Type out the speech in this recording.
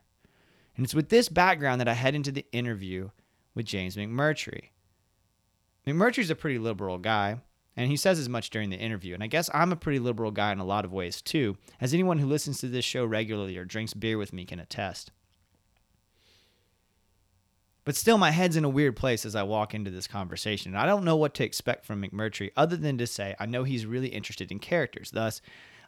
And it's with this background that I head into the interview with James McMurtry. McMurtry's a pretty liberal guy, and he says as much during the interview. And I guess I'm a pretty liberal guy in a lot of ways, too, as anyone who listens to this show regularly or drinks beer with me can attest. But still my head's in a weird place as I walk into this conversation. And I don't know what to expect from McMurtry other than to say I know he's really interested in characters. Thus,